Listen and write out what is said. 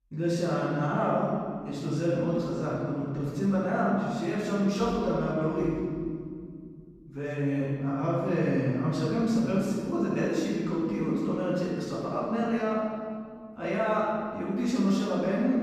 בגלל שהנהר, יש לו זרם מאוד חזק, ומתרחצים בנהר בשביל שיהיה אפשר למשוך אותה מהבלורית. והרב שגה מספר את הסיפור הזה באיזושהי ביקורתיות, זאת אומרת שבסוף הרב נריה היה יהודי של משה רבנו,